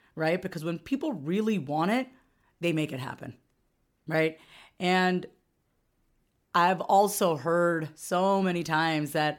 right? Because when people really want it, they make it happen, right? And I've also heard so many times that.